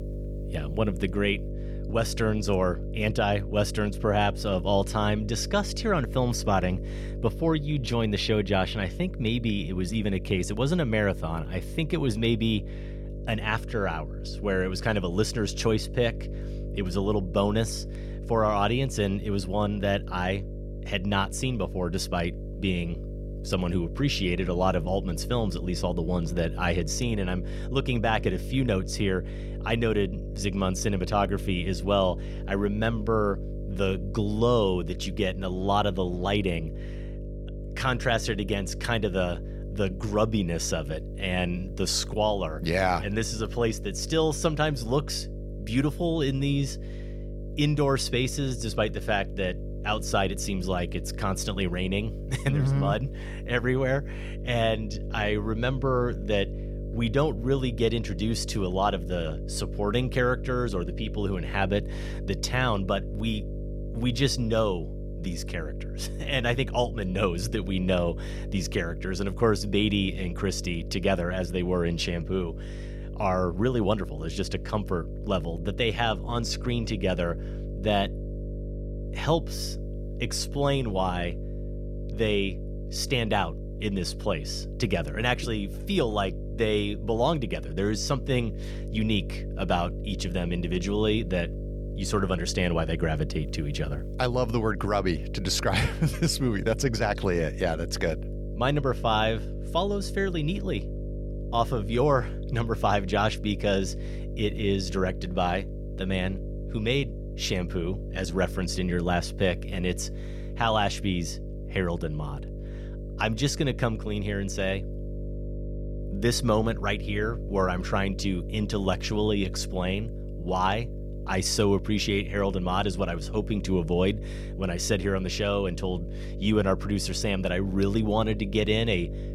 Yeah, one of the great Westerns or anti Westerns, perhaps of all time, discussed here on Film Spotting before you joined the show, Josh. And I think maybe it was even a case. It wasn't a marathon. I think it was maybe an after hours where it was kind of a listener's choice pick. It was a little bonus for our audience. And it was one that I had not seen before, despite being someone who appreciated a lot of Altman's films, at least all the ones that I had seen. And I'm looking back at a few notes here, I noted Zygmunt's cinematography as well. I remember the glow that you get in a lot of the lighting contrasted against kind of the the grubbiness of it and the squalor. Yeah. And this is a place that still sometimes looks beautiful in these indoor spaces, despite the fact that Outside, it seems like it's constantly raining and there's mm-hmm. mud everywhere. And I remember that we don't really get introduced to a lot of the supporting characters or the people who inhabit the town, but we we just know these characters. And I think Altman knows that we know these characters. And of course, Beatty and Christie together, as they were in Shampoo, are really wonderful. There's just a comfort level that they have on screen together that. Helps explain why they stand out in this place together and actually feel like they belong together. There is something unique about each of them individually that you sort of understand why they gravitate to each other. I love the word grubby to describe this movie. That's exactly it. Yeah, that's good. My number five follows fairly neatly off of your number five, Josh, because it is directed by the man who made shampoo as referenced in your last pick and it's Hal Ashby's Harold and Maude. I'm just going to come clean here and say this moment right here where I'm trying to intellectually explain why I so appreciate Harold and Maude is what I was hoping to avoid when I said here on the show and told you and our producer Sam that I really wanted to get in a